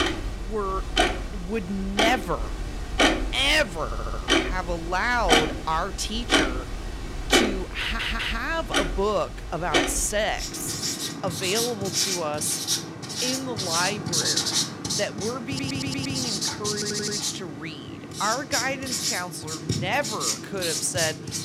were would never ever have allowed our teacher to have a book about sex available to us in the library that we're being encouraged to read our guidance counselor never could have said